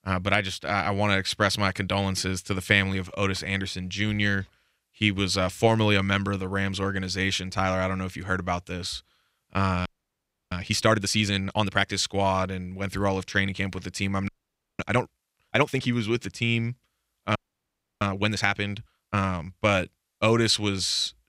uh but i just i, I want to express my condolences to the family of otis anderson jr he was uh formerly a member of the rams organization tyler i don't know if you heard about this uh, he started the season on the practice squad and went through all of training camp with the team I'm not, I don't I don't think he was with the team uh, when this happened um, but otis was